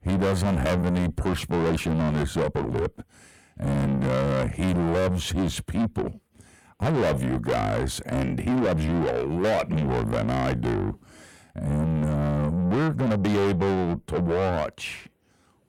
He doesn't have any perspiration on his upper lip. And uh, he loves his people. I love you guys, and he loves you a lot more than I do. And uh, we're going to be able to watch